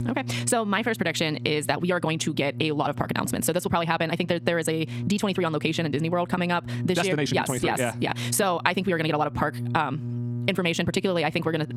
Okay. So, my first prediction is that we are going to get a lot of park announcements. So, this will probably happen. I think that there, there is a D23 on location in Disney World coming up this Destination year. Destination D23. Yes. yes yeah. yeah. So, I think we are going to get a lot of park um, information. Particularly, I think we're going to